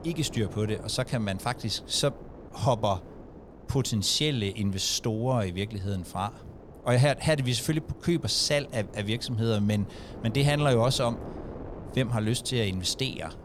ikke styr på det, og så kan man faktisk, så hopper potentielle investorer i virkeligheden fra. Og her, her er det vi selvfølgelig på køb og salg af, af virksomheder, men, men det handler jo også om, hvem har lyst til at investere,